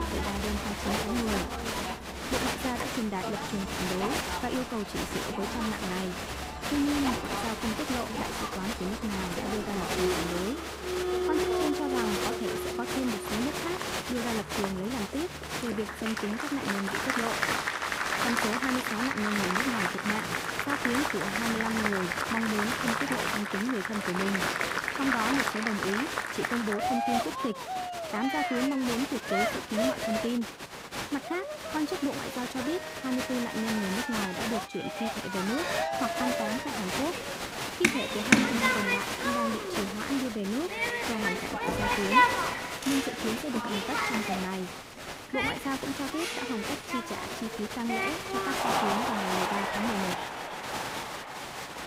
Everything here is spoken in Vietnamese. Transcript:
xảy ra đêm 29 tháng 10. Bộ Ngoại giao đã truyền đạt lập trường phản đối và yêu cầu chỉnh sửa với trang mạng này. Tuy nhiên, Bộ Ngoại giao không tiết lộ đại sứ quán của nước nào đã đưa ra lập trường phản đối. Quan chức trên cho rằng có thể sẽ có thêm một số nước khác đưa ra lập trường lấy làm tiếc về việc danh tính các nạn nhân bị tiết lộ. Trong số 26 nạn nhân người nước ngoài thiệt mạng, gia quyến của 25 người mong muốn không tiết lộ danh tính người thân của mình. Trong đó một số đồng ý chỉ công bố thông tin quốc tịch. Tám gia quyến mong muốn tuyệt đối giữ kín mọi thông tin. Mặt khác, quan chức Bộ Ngoại giao cho biết 24 nạn nhân người nước ngoài đã được chuyển thi thể về nước, hoặc an táng tại Hàn Quốc. Thi thể của hai nạn nhân còn lại vẫn đang bị trì hoãn đưa về nước do hoàn cảnh của gia quyến, nhưng dự kiến sẽ được hoàn tất trong tuần này. Bộ ngoại giao cũng cho biết đã hoàn tất chi trả chi phí tang lễ cho các gia quyến vào ngày 13 tháng 11.